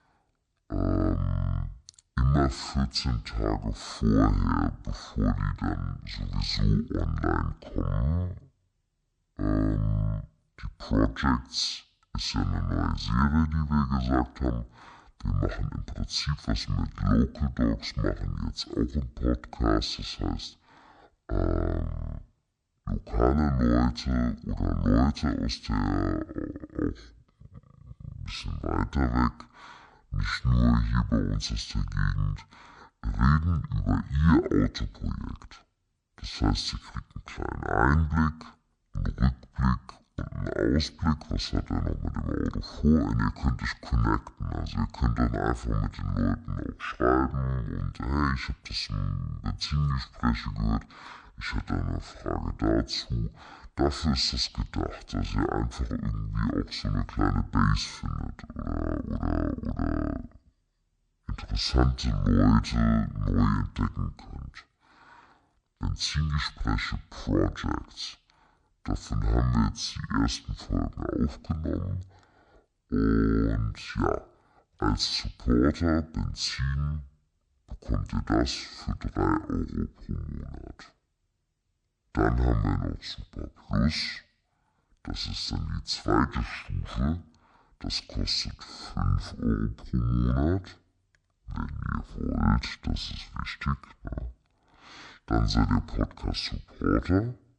ähm, immer 14 Tage vorher, bevor die dann sowieso online kommen. Ähm, die Projects ist ja eine neue Serie, die wir gesagt haben. Wir machen im Prinzip, was wir mit Local Dogs machen, jetzt auch im Podcast. Das heißt, ähm, lokale Leute oder Leute aus der, auch ein bisschen weiter weg, nicht nur hier bei uns aus der Gegend, reden über ihr Autoprojekt. Das heißt, ihr kriegt einen kleinen Einblick, einen Rückblick und einen Ausblick. Was hat er noch mit dem Auto vor? Und ihr könnt euch connecten. Also, ihr könnt dann einfach mit den Leuten auch schreiben und, hey, ich habe das im Beziehungsgespräch gehört. Ich hätte eine Frage dazu. Dafür ist das gedacht, dass ihr einfach irgendwie auch so eine kleine Base findet oder, oder, oder interessante Leute neu entdecken könnt. Benzingespräche Projects. Davon haben wir jetzt die ersten Folgen aufgenommen. Und ja, als Supporter Benzin bekommt ihr das für 3 Euro pro Monat. Dann haben wir noch Super Plus. Das ist dann die zweite Stufe. Das kostet 5 Euro pro Monat. Wenn ihr wollt, das ist wichtig. Ne? Dann seid ihr Podcast Supporter.